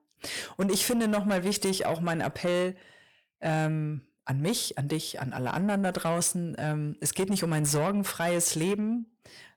Und ich finde nochmal wichtig, auch mein Appell. Ähm, an mich, an dich, an alle anderen da draußen. Es geht nicht um ein sorgenfreies Leben,